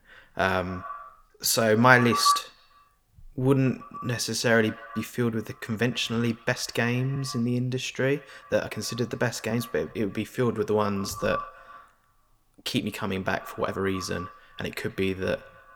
Um, so my list wouldn't necessarily. Filled with the conventionally best games in the industry that are considered the best games, but it, it would be filled with the ones that keep me coming back for whatever reason. And it could be that